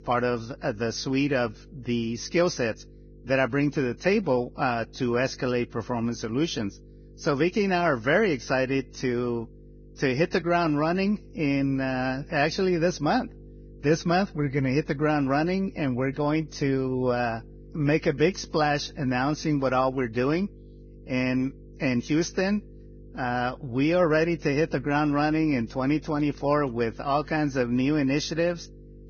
part of the suite of the skill sets that I bring to the table uh, to escalate performance solutions. So Vicky and I are very excited to to hit the ground running in uh, actually this month. This month we're going to hit the ground running and we're going to uh, make a big splash announcing what all we're doing in, in Houston, uh, we are ready to hit the ground running in 2024 with all kinds of new initiatives